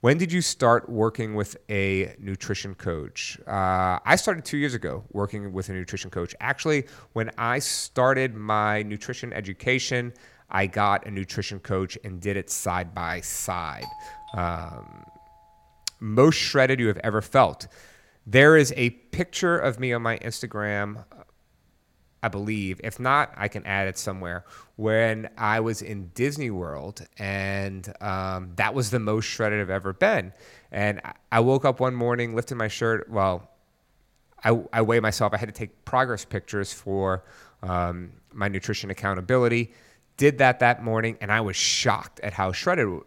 When did you start working with a nutrition coach? Uh, I started two years ago working with a nutrition coach. Actually, when I started my nutrition education, I got a nutrition coach and did it side by side. Um, most shredded you have ever felt. There is a picture of me on my Instagram, I believe. If not, I can add it somewhere. When I was in Disney World, and um, that was the most shredded I've ever been. And I woke up one morning, lifted my shirt. Well, I, I weigh myself. I had to take progress pictures for um, my nutrition accountability. Did that that morning, and I was shocked at how shredded